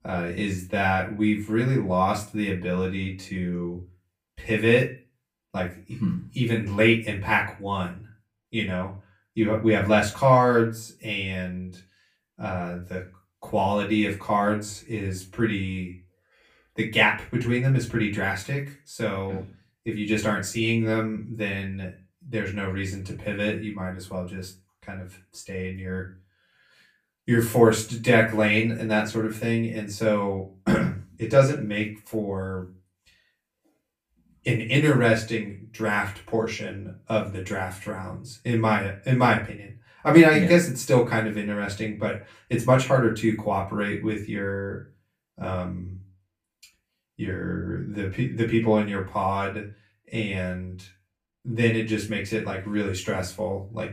uh, is that we've really lost the ability to pivot. Like even late in pack one, you know, you we have less cards, and uh, the quality of cards is pretty. The gap between them is pretty drastic. So if you just aren't seeing them, then there's no reason to pivot. You might as well just kind of stay in your your forced deck lane and that sort of thing. And so it doesn't make for an interesting draft portion of the draft rounds in my in my opinion i mean i yeah. guess it's still kind of interesting but it's much harder to cooperate with your um your the the people in your pod and then it just makes it like really stressful